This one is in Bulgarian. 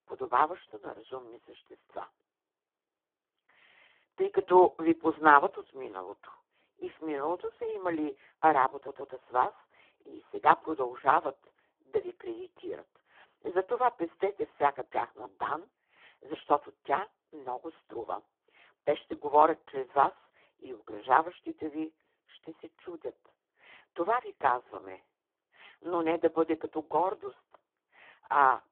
подобаваща на разумни същества. Тъй като ви познават от миналото, и в миналото са имали работа с вас и сега продължават да ви кредитират. Затова пестете всяка тяхна дан, защото тя много струва. Те ще говорят чрез вас и огражаващите ви ще се чудят. Това ви казваме, но не да бъде като гордост, а